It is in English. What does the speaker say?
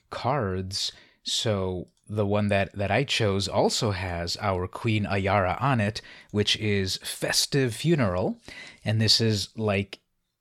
cards so the one that, that I chose also has our Queen Ayara on it, which is Festive Funeral. And this is like